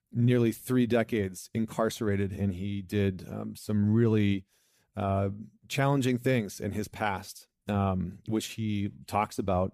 nearly three decades incarcerated. And he did um, some really uh, challenging things in his past. Um, which he talks about